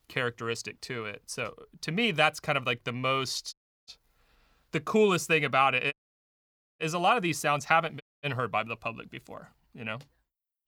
characteristic to it. So to me, that's kind of like the most. The coolest thing about it is a lot of these sounds haven't been heard by the public before, you know?